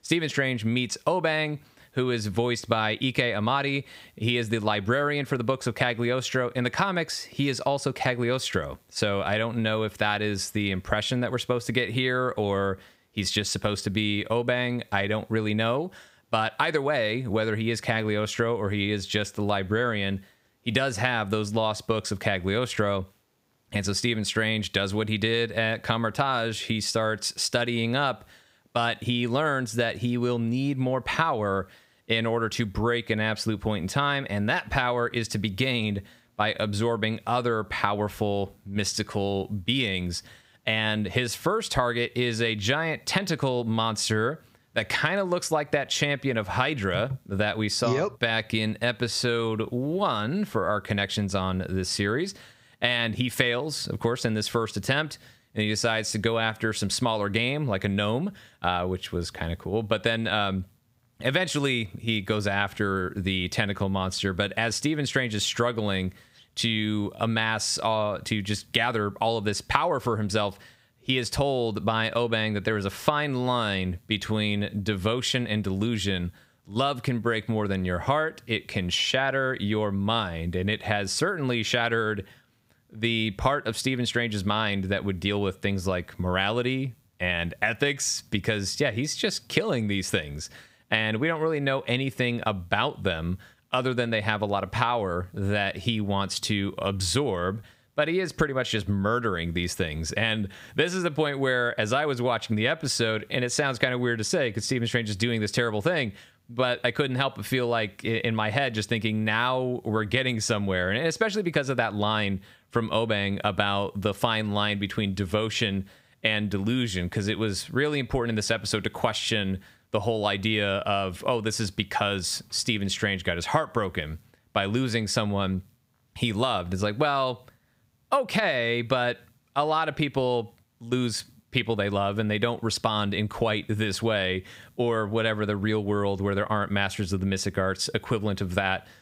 Stephen Strange meets Obang, who is voiced by Ike Amadi. He is the librarian for the books of Cagliostro. In the comics, he is also Cagliostro. So I don't know if that is the impression that we're supposed to get here or. He's just supposed to be Obang. I don't really know. But either way, whether he is Cagliostro or he is just the librarian, he does have those lost books of Cagliostro. And so Stephen Strange does what he did at Camartage. He starts studying up, but he learns that he will need more power in order to break an absolute point in time. And that power is to be gained by absorbing other powerful mystical beings. And his first target is a giant tentacle monster that kind of looks like that champion of Hydra that we saw yep. back in episode one for our connections on this series. And he fails, of course, in this first attempt. And he decides to go after some smaller game, like a gnome, uh, which was kind of cool. But then um, eventually he goes after the tentacle monster. But as Stephen Strange is struggling, to amass, uh, to just gather all of this power for himself, he is told by Obang that there is a fine line between devotion and delusion. Love can break more than your heart, it can shatter your mind. And it has certainly shattered the part of Stephen Strange's mind that would deal with things like morality and ethics, because, yeah, he's just killing these things. And we don't really know anything about them. Other than they have a lot of power that he wants to absorb, but he is pretty much just murdering these things. And this is the point where, as I was watching the episode, and it sounds kind of weird to say because Stephen Strange is doing this terrible thing, but I couldn't help but feel like in my head just thinking, now we're getting somewhere. And especially because of that line from Obang about the fine line between devotion and delusion, because it was really important in this episode to question the whole idea of oh this is because stephen strange got his heart broken by losing someone he loved is like well okay but a lot of people lose people they love and they don't respond in quite this way or whatever the real world where there aren't masters of the mystic arts equivalent of that